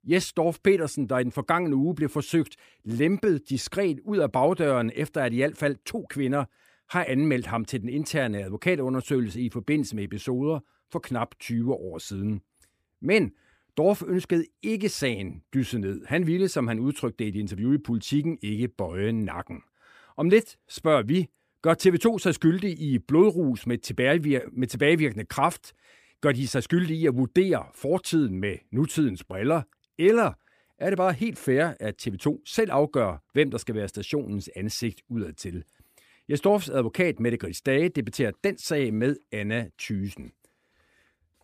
Jes Petersen, der i den forgangne uge blev forsøgt lempet diskret ud af bagdøren, efter at i hvert fald to kvinder har anmeldt ham til den interne advokatundersøgelse i forbindelse med episoder for knap 20 år siden. Men Dorf ønskede ikke sagen dysset ned. Han ville, som han udtrykte i et interview i Politiken, ikke bøje nakken. Om lidt spørger vi, gør TV2 sig skyldig i blodrus med, tilbagevirkende kraft? Gør de sig skyldige i at vurdere fortiden med nutidens briller? Eller er det bare helt fair, at TV2 selv afgør, hvem der skal være stationens ansigt udadtil? Jeg yes står advokat Mette Gris Dage, debatterer den sag med Anna Thyssen.